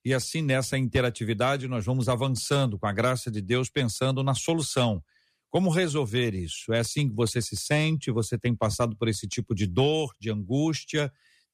e assim nessa interatividade nós vamos avançando com a graça de Deus pensando na solução. Como resolver isso? É assim que você se sente? Você tem passado por esse tipo de dor, de angústia?